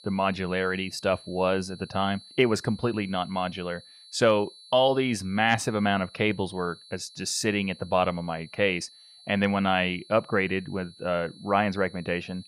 the modularity stuff was at the time it was completely not modular so all these massive amount of cables were just sitting at the bottom of my case and then when i upgraded with uh, ryan's recommendation